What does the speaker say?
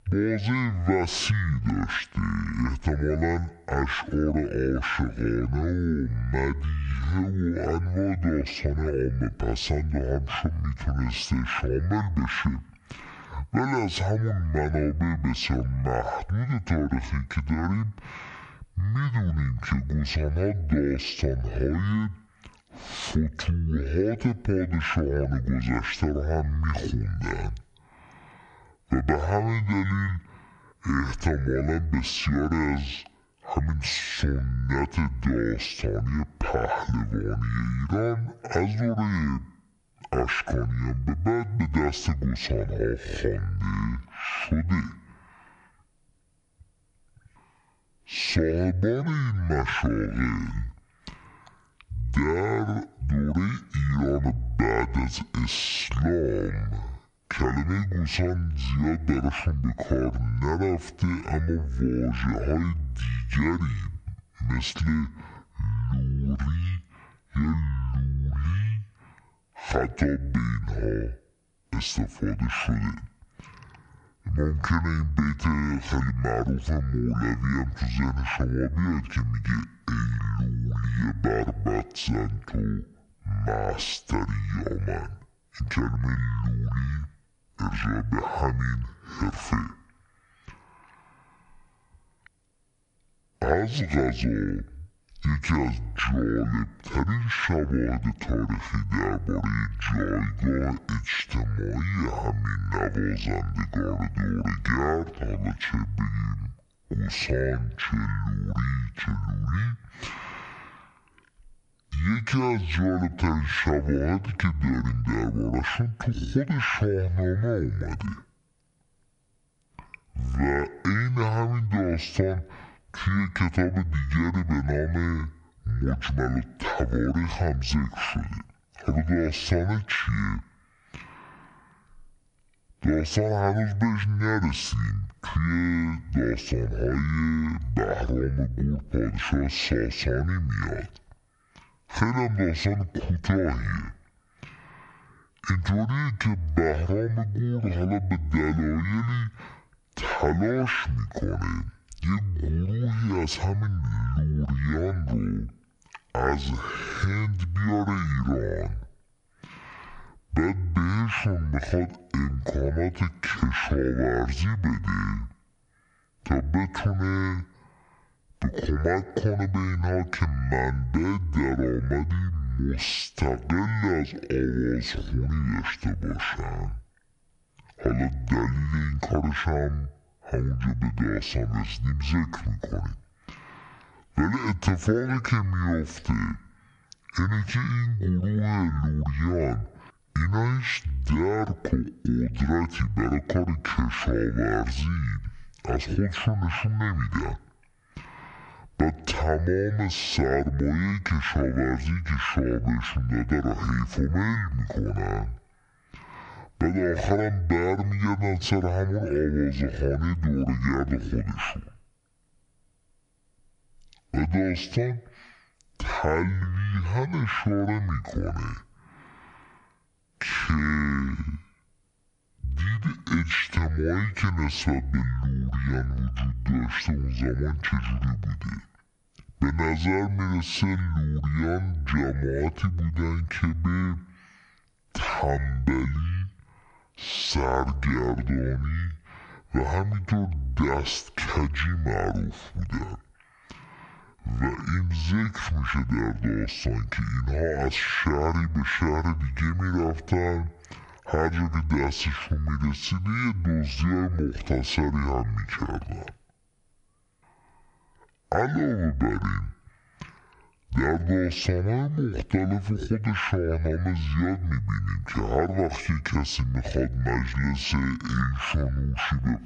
بازه وسیعی داشته احتمالا اشعار عاشقانه و مدیحه و انواع داستان عام پسند و همشون میتونسته شامل بشه ولی از همون منابع بسیار محدود تاریخی که داریم میدونیم که گوسان ها داستان های فتوحات پادشاهان گذشته رو هم میخوندن و به همین دلیل احتمالا بسیاری از همین سنت داستانی پهلوانی ایران از دوره اشکانیان به بعد به دست گوسانها خوانده شده صاحبان این مشاغل در دوره ایران بعد از اسلام کلمه گوسان زیاد براشون به کار نرفته اما واجه های دیگری مثل لوری یا لولی خطاب به اینها استفاده شده ممکنه این بیت خیلی معروف مولوی هم تو ذهن شما بیاد که میگه ای لولی بر زن تو مستری یا من این کلمه لولی ارجاع به همین حرفه از غذا یکی از جالب ترین شواهد تاریخی درباره جایگاه اجتماعی همین نوازندگان دورگرد حالا چه بگیم گوسان چه لوری چه لولی یکی از جالب ترین شواهدی که داریم دربارهشون تو خود شاهنامه اومده و عین همین داستان توی کتاب دیگری به نام مجمل و تواریخ هم ذکر شده حالا داستان چیه داستان هنوز بهش نرسیدیم توی داستانهای بهرام گور پادشاه ساسانی میاد خیلی داستان کوتاهیه اینطوریه که بهرام گور حالا به دلایلی تلاش میکنه یه گروهی از همین لوریان رو از هند بیاره ایران بعد بهشون میخواد امکانات کشاورزی بده تا بتونه به کمک کنه به اینها که منبع درآمدی مستقل از آوازخونی داشته باشن حالا دلیل این کارش هم همونجا به داستان رسیدیم ذکر میکنیم ولی اتفاقی که میفته اینه که این گروه لوریان اینا هیچ درک و قدرتی برای کار کشاورزی از خودشون نشون نمیدن و تمام سرمایه کشاورزی که شاه بهشون داده رو حیف و میل میکنن بعد آخرم برمیگردن سر همون آوازخانه دورگرد خودشون و داستان تلویحا اشاره میکنه که دید اجتماعی که نسبت به لوریان وجود داشته اون زمان چجوری بوده به نظر میرسه لوریان جماعتی بودن که به تنبلی سرگردانی و همینطور دستکجی معروف بودن و این ذکر میشه در داستان که اینها از شهری به شهر دیگه میرفتن هر جا که دستشون میرسیده یه دزدیهای مختصری هم میکردن علاوه بر این در داستانهای مختلف خود شاهنامه زیاد میبینیم که هر وقت کسی میخواد مجلس عیش و نوشی به